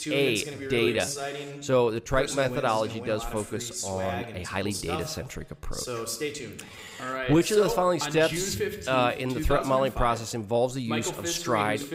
A, data. So the trike methodology does focus on a highly data centric approach. Which of the following steps uh, in the threat modeling process, involves the use of STRIDE